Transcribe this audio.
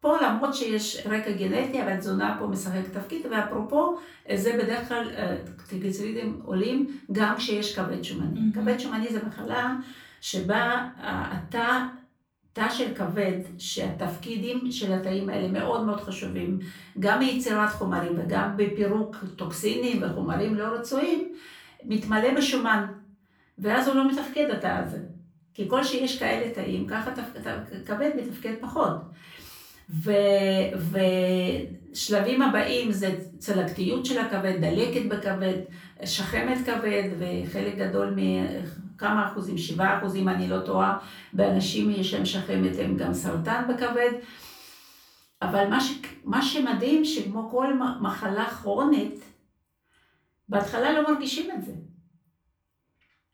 פה, למרות שיש רקע גנטי, אבל תזונה פה משחקת תפקיד, ואפרופו, זה בדרך כלל טריגליצירידים עולים גם כשיש כבד שומני. Mm-hmm. כבד שומני זה מחלה שבה uh, אתה... תא של כבד, שהתפקידים של התאים האלה מאוד מאוד חשובים, גם ביצירת חומרים וגם בפירוק טוקסינים וחומרים לא רצויים, מתמלא בשומן. ואז הוא לא מתפקד, התא הזה. כי כל שיש כאלה תאים, ככה התפ... ת... כבד מתפקד פחות. ו- ושלבים הבאים זה צלקתיות של הכבד, דלקת בכבד, שחמת כבד, וחלק גדול מכמה אחוזים, שבעה אחוזים, אני לא טועה, באנשים יש להם שחמת, הם גם סרטן בכבד. אבל מה, ש- מה שמדהים, שכמו כל מחלה כרונית, בהתחלה לא מרגישים את זה.